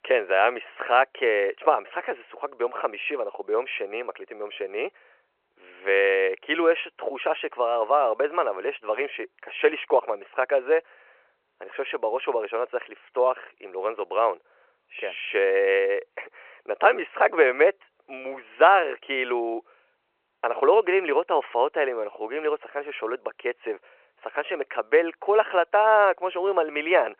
כן, זה היה משחק... Uh, תשמע, המשחק הזה שוחק ביום חמישי, ואנחנו ביום שני, מקליטים ביום שני, וכאילו יש תחושה שכבר עבר הרבה, הרבה זמן, אבל יש דברים שקשה לשכוח מהמשחק הזה. אני חושב שבראש ובראשונה צריך לפתוח עם לורנזו בראון. כן. שנתן משחק באמת מוזר, כאילו... אנחנו לא רגעים לראות את ההופעות האלה, אנחנו רגעים לראות שחקן ששולט בקצב. שחקן שמקבל כל החלטה, כמו שאומרים, על מיליאן.